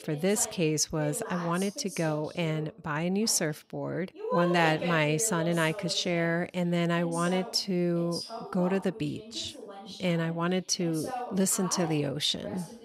for this case was i wanted to go and buy a new surfboard one that my son and i could share and then i wanted to go to the beach and i wanted to listen to the ocean